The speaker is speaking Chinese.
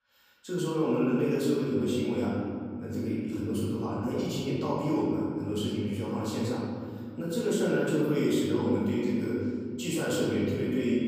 这个时候呢，我们人类的社会很多行为啊，呃，这个也很多数字化了。那疫情也倒逼我们很多事情必须要放到线上。那这个事儿呢，就会使得我们对这个计算设备，特别对